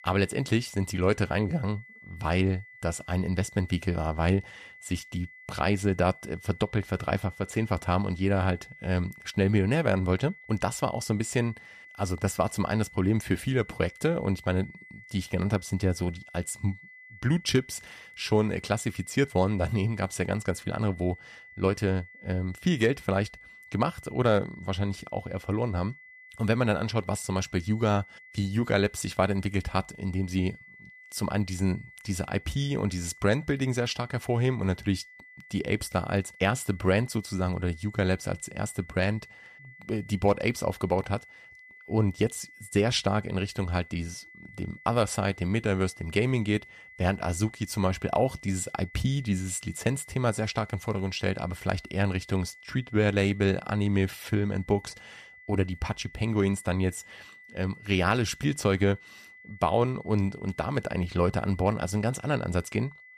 Aber letztendlich sind die Leute reingegangen, weil das ein Investmentwinkel war, weil sich die Preise da verdoppelt, verdreifacht, verzehnfacht haben und jeder halt ähm, schnell Millionär werden wollte. Und das war auch so ein bisschen, also das war zum einen das Problem für viele Projekte und ich meine, die ich genannt habe, sind ja so die als... Blue chips schon klassifiziert worden. Daneben gab es ja ganz, ganz viele andere, wo Leute ähm, viel Geld vielleicht gemacht oder wahrscheinlich auch eher verloren haben. Und wenn man dann anschaut, was zum Beispiel Yuga, wie Yuga Labs sich weiterentwickelt hat, indem sie zum einen diesen, diese IP und dieses Brandbuilding sehr stark hervorheben und natürlich die Apes da als erste Brand sozusagen oder Yuga Labs als erste Brand die Bord Apes aufgebaut hat, und jetzt sehr stark in Richtung halt dieses, dem Other Side, dem Metaverse, dem Gaming geht, während Azuki zum Beispiel auch dieses IP, dieses Lizenzthema sehr stark in Vordergrund stellt, aber vielleicht eher in Richtung Streetwear Label, Anime, Film and Books oder die Pachy Penguins dann jetzt, ähm, reale Spielzeuge bauen und, und damit eigentlich Leute anbauen, also einen ganz anderen Ansatz gehen.